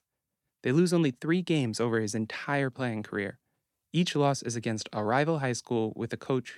They lose only three games over his entire playing career. Each loss is against a rival high school with a coach